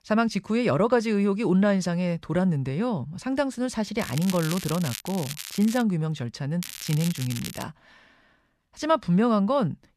사망 직후에 여러 가지 의혹이 온라인상에 돌았는데요. 상당수는 사실이 아닌 걸로 드러났고 진상규명 절차는 진행 중입니다. 하지만 분명한